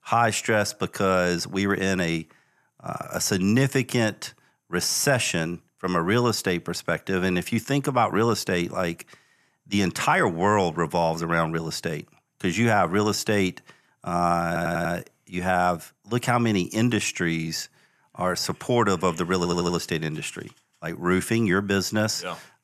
high stress because we were in a, uh, a significant recession from a real estate perspective. And if you think about real estate, like the entire world revolves around real estate, because you have real estate, uh, you have, look how many industries are supportive of the real estate industry. Like roofing, your business,